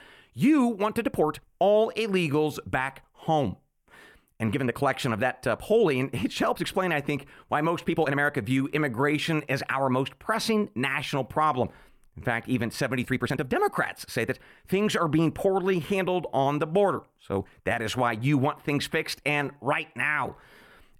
you want to deport all illegals back home. And given the collection of that uh, polling, it helps explain, I think, why most people in America view immigration as our most pressing national problem. In fact, even 73% of Democrats say that things are being poorly handled on the border. So that is why you want things fixed, and right now.